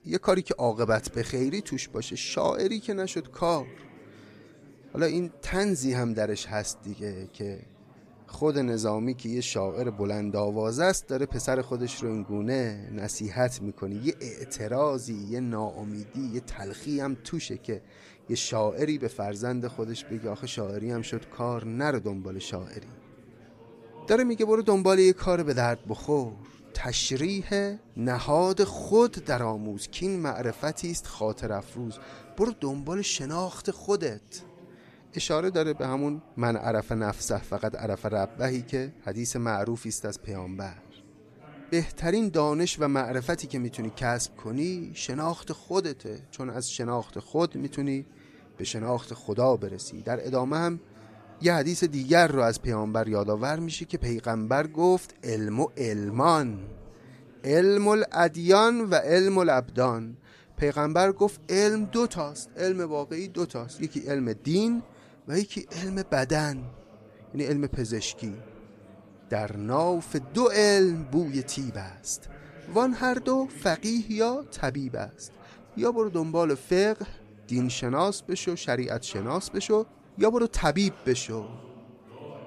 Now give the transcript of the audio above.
یه کاری که عاقبت به خیری توش باشه شاعری که نشد کار حالا این تنزی هم درش هست دیگه که خود نظامی که یه شاعر بلند آواز است داره پسر خودش رو اینگونه نصیحت میکنه یه اعتراضی یه ناامیدی یه تلخی هم توشه که یه شاعری به فرزند خودش بگه آخه شاعری هم شد کار نره دنبال شاعری داره میگه برو دنبال یه کار به درد بخور تشریح نهاد خود در آموز که این معرفتی است خاطر افروز برو دنبال شناخت خودت اشاره داره به همون من عرف نفسه فقط عرف ربهی که حدیث معروفی است از پیامبر بهترین دانش و معرفتی که میتونی کسب کنی شناخت خودته چون از شناخت خود میتونی به شناخت خدا برسی در ادامه هم یه حدیث دیگر رو از پیامبر یادآور میشه که پیغمبر گفت علم و علمان علم الادیان و علم الابدان پیغمبر گفت علم دو تاست علم واقعی دو تاست یکی علم دین و یکی علم بدن یعنی علم پزشکی در ناف دو علم بوی تیب است وان هر دو فقیه یا طبیب است یا برو دنبال فقه دین شناس بشو شریعت شناس بشو یا برو طبیب بشو